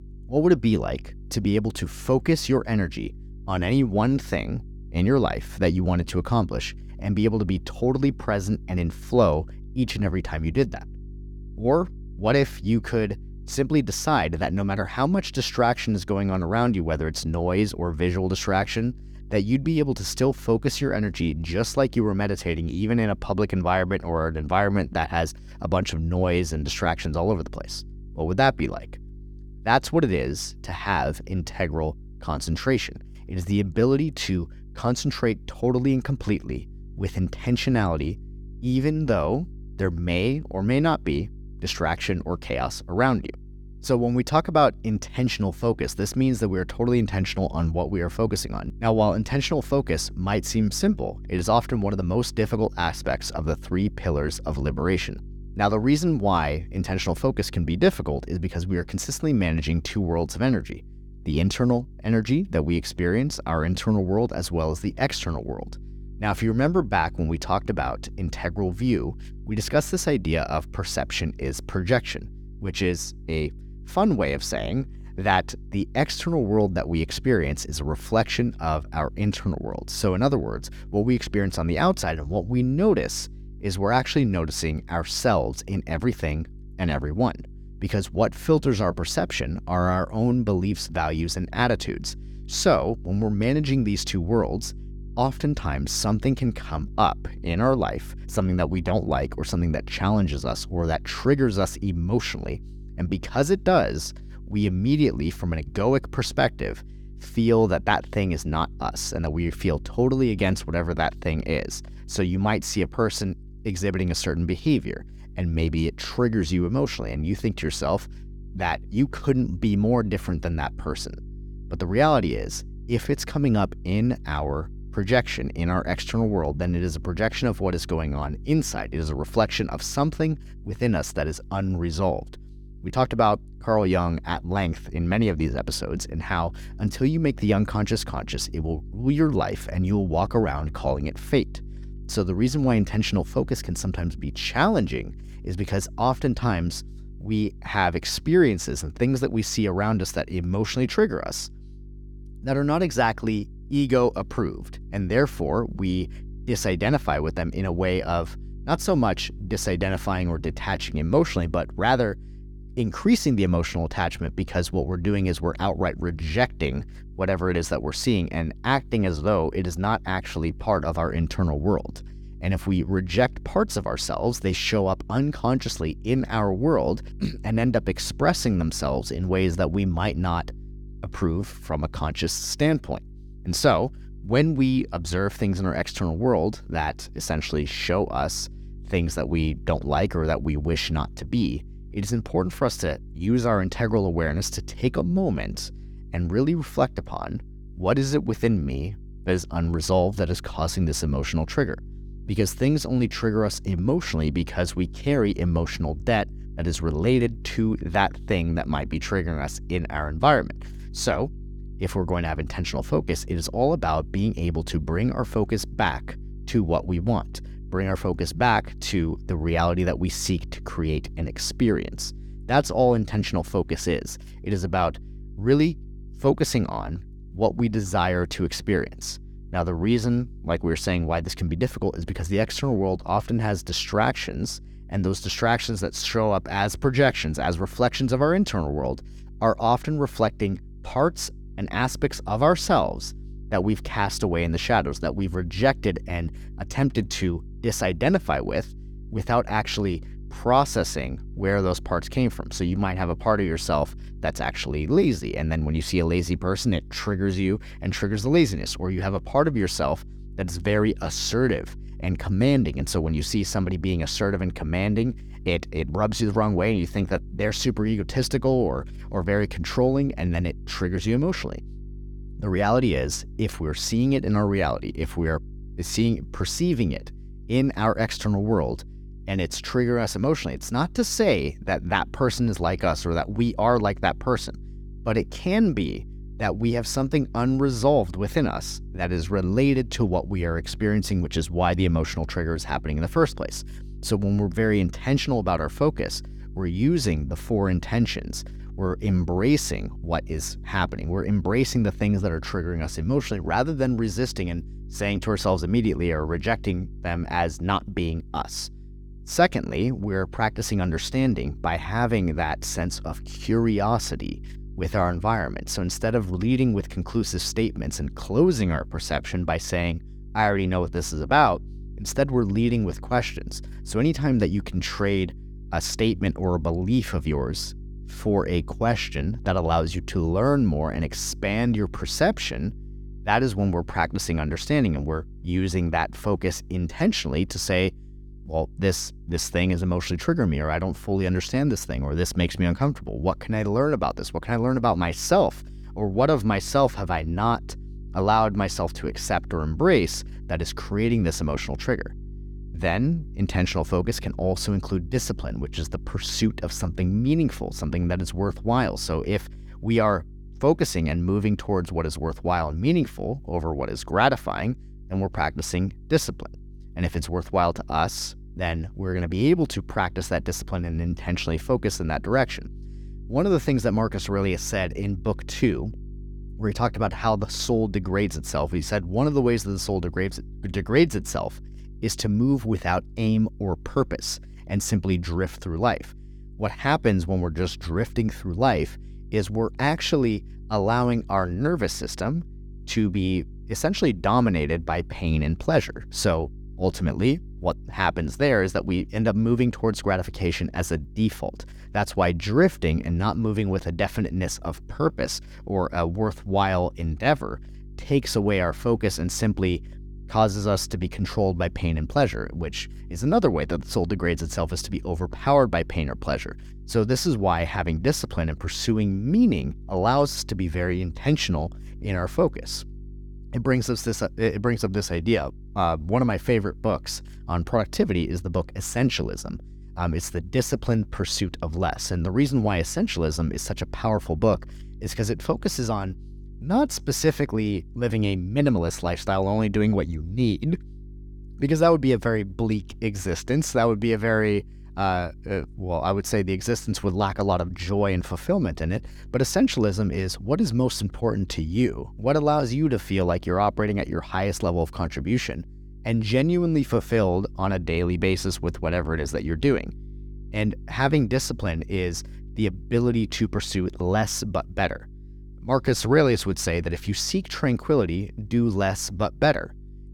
what would it be like to be able to focus your energy on any one thing in your life that you wanted to accomplish and be able to be totally present and in flow each and every time you did that? Or what if you could simply decide that no matter how much distraction is going on around you, whether it's noise or visual distraction, that you'd be able to still focus your energy just like you were meditating, even in a public environment or an environment that has a bunch of noise and distractions all over the place? What would that be like? That's what it is to have integral concentration. It is the ability to concentrate totally and completely with intentionality, even though there may or may not be distraction or chaos around you. So, when we talk about intentional focus, this means that we are totally intentional on what we are focusing on. Now, while intentional focus might seem simple, it is often one of the most difficult aspects of the three pillars of liberation. Now, the reason why intentional focus can be difficult is because we are consistently managing two worlds of energy. The internal energy that we experience, our internal world, as well as the external world. Now, if you remember back when we talked about integral view, we discussed this idea of perception is projection, which is a fun way of saying that the external world that we experience is a reflection of our internal world. So, in other words, what we experience on the outside and what we notice is we're actually noticing ourselves in everything and everyone. Because what filters our perception are our own beliefs, values, and attitudes. So, when we're managing these two worlds, oftentimes something can come up in our life, something that we don't like, or something that challenges us, or that triggers us emotionally. And because it does, we immediately, from an egoic perspective, feel that that thing is not us and that we feel totally against whatever that thing is. So, you might see a person exhibiting a certain behavior. And maybe it triggers you emotionally, and you think to yourself that you couldn't be more different than that person. But the reality is, if it's coming up in our projection, in our external world, then it is a projection of what is going on inside. It is a reflection of something within us that is unresolved. We talked about Carl Jung at length in many of these episodes, and how until you make the unconscious conscious, it will rule your life and you will walk around calling it fate. So, the reason why intentional focus can sometimes be challenging is because oftentimes we have experiences and things that we see around us that emotionally trigger us that are not exactly ego approved. And therefore, we disidentify with them in a way of not so much disidentifying or detaching emotionally, but rather. Increasing the emotional attachment because what we're doing is we're outright rejecting whatever it is that we're seeing and acting as though it is not actually part of our internal world. And if we reject parts of ourselves, they show up unconsciously in our world and end up expressing themselves in ways that we might not approve from a conscious standpoint. And so when we observe things in our external world that essentially show us things that we don't like or that we wish not to be, it is important for us to use our integral awareness to take a moment and really reflect upon what is it within me that is unresolved that is causing this emotional trigger? Because things only trigger us emotionally because we carry emotional debt that is related to that thing that might be triggering us in our environment. So, if we're going to have intentional focus, it is all about being able to bring our focus back to what we want bring our focus back to the reality that we seek to create an experience that's all intentional focus is it is about really focusing on what we desire to experience now the reason like we were saying why this can be difficult is because the external world often has distractions and those distractions that show up as projections as reflections of our internal world are often reflecting parts and aspects of ourselves that we've cast away in the shadows that we've rejected and attempted to disidentify with without actually processing where those parts came from. So you might have a part of yourself that's actually lazy. And then when you see a lazy person, it triggers you and triggers the laziness. Or you have a part of yourself that's very assertive and commanding. And so when you see somebody being assertive and commanding, it it rubs you the wrong way and you think that they're super egotistical or or very controlling. And then it triggers you emotionally. The reality is if we're seeing it in our reality, if we're seeing perceiving it, in our external world and it's trigger us emotionally it's not to say that that person is like us or that we are like that person but it can be that we have something unresolved within us that is related to what we are experiencing which is why the emotional trigger is happening in the first place so when we're very intentional about our focus we're using the four intentions we're embracing what is happening we're embracing the things that are triggering us emotionally rather than resisting and Saying to ourselves immediately or rejecting them as not being us. Secondly, we're practicing understanding by having that sense of curiosity with our environment. So instead of leading with conclusive statements and closing our perception by saying, I already know what this is about, instead we're leading with questions. So anytime that you can trade a statement or a belief of yours for a question that allows you to learn more and expand your perception. That is when we're practicing understanding and we're using that focus intentionally to say, well, this, this thing is emotionally triggering me, or I don't fully understand this thing, or this makes me uncomfortable. What can I learn about this? What can I learn about myself? Or what of myself have I not allowed myself to accept or embrace that is creating this emotional trigger? Then intentional focus can also include discipline, which is the pursuit of something meaningful, something that is worthwhile. So if we are focusing and moving towards what is worthwhile and meaningful over what is gratifying and we're practicing discipline and if it's worthwhile to us then we're going to be able to practice that discipline and intentionally focus in that direction one of the things that Marcus Aurelius said in book 2 where he talked about how the soul degrades itself he said one of the ways that the soul degrades degrades itself is to move without aim or purpose and simply drift through life what happens when we're just drifting through life is we're actually allowing our nervous system to be essentially dominated by pain and pleasure. So ultimately, what happens there is that we end up moving towards gratification as a default. That's why drifting and not moving with a definiteness of purpose or a worthwhile endeavor takes away our focus and simply causes us to be controlled by pain and pleasure, which is another way that the soul degrades itself is to be overpowered by pain or pleasure. So this is why having discipline and pursuing meaning allows us to be very intentional in our focus. It brings us this. It brings up this idea. Uh, one of my favorite books on productivity is the book Essentialism. Um, it's the disciplined pursuit of less. And the reason why Essentialism is such a powerful book is because it focuses on not specifically living a minimalist lifestyle, only doing what you need, because that would be a very bleak existence. That would be a very uh, well, I would say the existence would lack a lot of joy and fulfillment in it, but essentialism is what is most important to you, what allows you to feel like you're operating at your highest level of contribution and genuinely fulfilled on a daily basis with whatever it is that you're doing. And having discipline is the ability to pursue less but better. Marcus Aurelius would say that if you seek tranquility, do less but better.